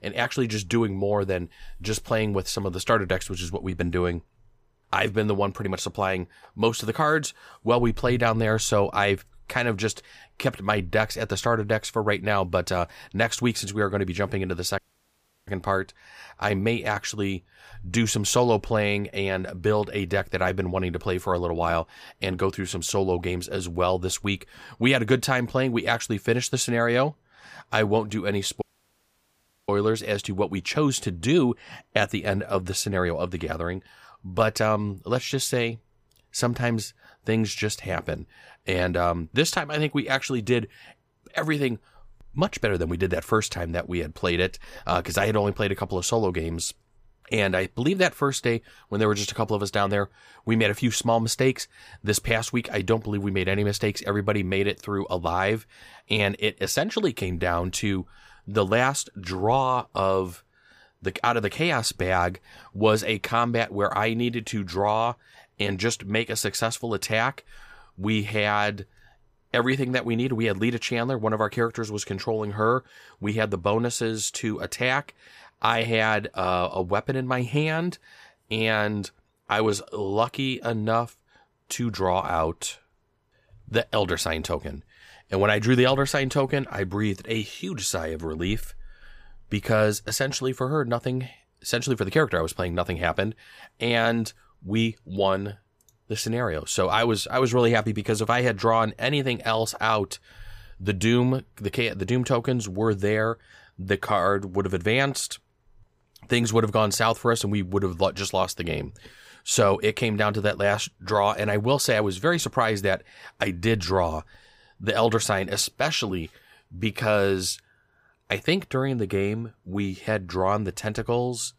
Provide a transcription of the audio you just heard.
and actually just doing more than just playing with some of the starter decks, which is what we've been doing. I've been the one pretty much supplying most of the cards while we play down there. So I've Kind of just kept my decks at the start of decks for right now. But uh, next week, since we are going to be jumping into the second part, I may actually do some solo playing and build a deck that I've been wanting to play for a little while and go through some solo games as well this week. We had a good time playing. We actually finished the scenario. I won't do any spoilers as to what we chose to do at the end of the scenario of the gathering. But um, let's just say sometimes things just happen. And um, this time, I think we actually did everything much better than we did that first time that we had played it because uh, i had only played a couple of solo games and i believe that first day when there were just a couple of us down there we made a few small mistakes this past week i don't believe we made any mistakes everybody made it through alive and it essentially came down to the last draw of the out of the chaos bag was a combat where i needed to draw and just make a successful attack we had Everything that we needed. We had Lita Chandler. One of our characters was controlling her. We had the bonuses to attack. I had a, a weapon in my hand, and I was lucky enough to draw out the Elder Sign token. And when I drew the Elder Sign token, I breathed a huge sigh of relief because essentially for her, nothing, essentially for the character I was playing, nothing happened, and we won the scenario. So I was I was really happy because if I had drawn anything else out the doom the Ka- the doom tokens were there, the card would have advanced. Things would have gone south for us and we would have lo- just lost the game. So it came down to that last draw and I will say I was very surprised that I did draw the elder sign especially because I think during the game we had drawn the tentacles